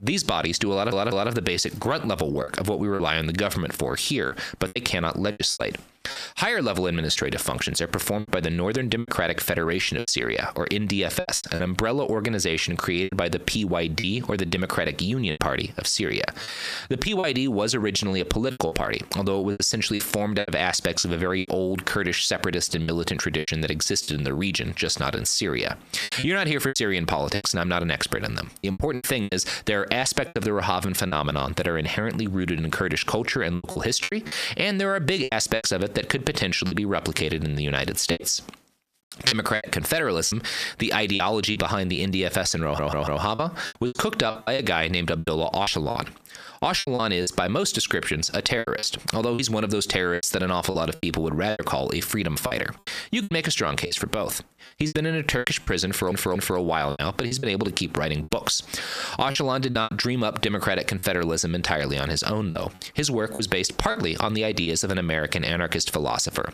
These bodies do a lot of the basic grunt level work of what we rely on the government for here, but they cannot legislate. Higher level administrative functions are performed by the Northern Democratic Federation of Syria, or NDFS, an umbrella organization created by the PYD, or the Democratic Union Party, of Syria. The PYD was originally a political party, although it was essentially formed out of aspects of a very old Kurdish separatist and militant tradition that existed in the region, just not in Syria. You're not here for Syrian politics, and I'm not an expert in them. The important thing is there are aspects of the Rojava phenomenon that are inherently rooted in Kurdish culture and local history, and there are big aspects of it that could potentially be replicated in the United States. Democratic confederalism, the ideology behind the NDFs in Rojava, was cooked up by a guy named Abdullah Ocalan. Oshalan is by most descriptions a terrorist, although he's one of those terrorists that an awful lot of people would rather call a freedom fighter. You can make a strong case for both. He's been in a Turkish prison for a while now, but he's been able to keep writing books. Oshalan did not dream up democratic confederalism entirely on his own though. His work was based partly on the ideas of an American anarchist philosopher,